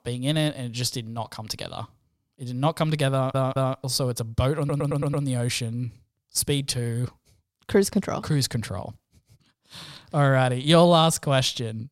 being in it, and it just did not come together. It did not come together. Also it's a boat on the ocean, speed two. Cruise control. Cruise control. Alrighty, your last question.